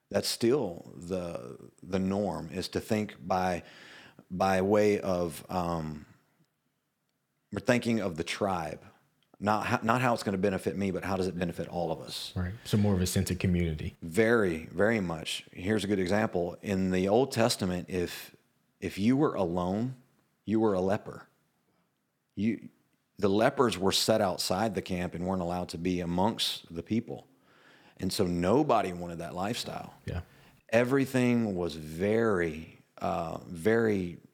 that's still the, the norm: is to think by, by way of um, we're thinking of the tribe, not how, not how it's going to benefit me, but how does it benefit all of us? Right. So more of a sense of community. Very, very much. Here's a good example in the Old Testament: if, if you were alone, you were a leper. You, the lepers were set outside the camp and weren't allowed to be amongst the people. And so nobody wanted that lifestyle. Yeah, everything was very, uh, very